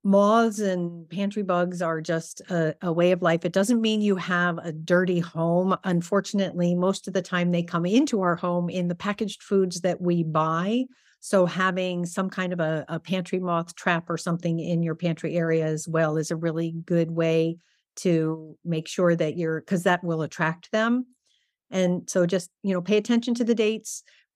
moths and pantry bugs are just a, a way of life. It doesn't mean you have a dirty home. Unfortunately, most of the time they come into our home in the packaged foods that we buy. So having some kind of a, a pantry moth trap or something in your pantry area as well is a really good way to make sure that you're because that will attract them. And so just, you know, pay attention to the dates,